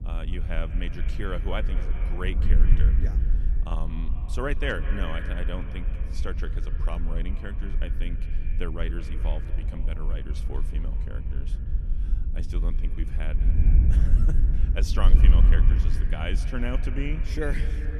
you have Major Kira, who I think is a great character. Yeah. Um, so right there, no, I I don't think Star Trek has a problem writing characters. I think their writers evolved to become better writers for female characters. I still don't think we've had as strong female characters as the guys turn out to be. Sure.